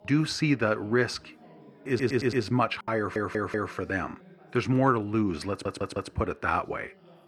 do see the risk is much higher for them there's more to lose let's put it that way